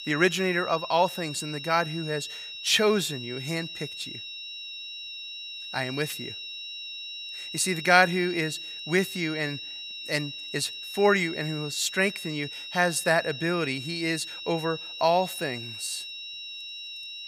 the originator of all things, and the God who has chosen you, handpicked you. I am with you. You see, the God who is with you and, and is for you and who will strengthen you has that ability. He is over all things.